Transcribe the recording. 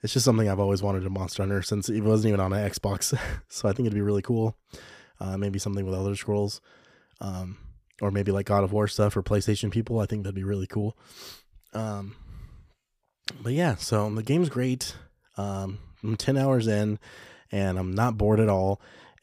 just something I've always wanted in Monster Hunter since it wasn't even on the Xbox. so I think it'd be really cool. Uh, maybe something with Elder Scrolls, um, or maybe like God of War stuff or PlayStation people. I think that'd be really cool. Um, but yeah, so the game's great. Um, I'm 10 hours in and I'm not bored at all.